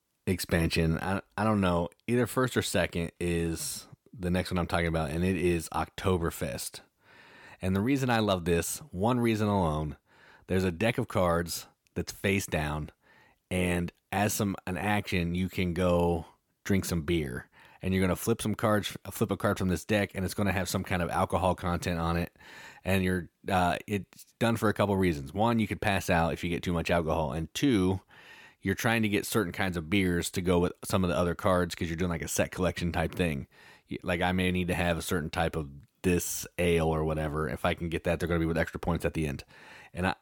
expansion. I, I don't know either first or second is the next one I'm talking about and it is Oktoberfest and the reason i love this one reason alone there's a deck of cards that's face down and as some an action you can go drink some beer and you're gonna flip some cards flip a card from this deck and it's gonna have some kind of alcohol content on it and you're uh, it's done for a couple of reasons one you could pass out if you get too much alcohol and two you're trying to get certain kinds of beers to go with some of the other cards because you're doing like a set collection type thing like i may need to have a certain type of this ale or whatever, if I can get that, they're going to be with extra points at the end. And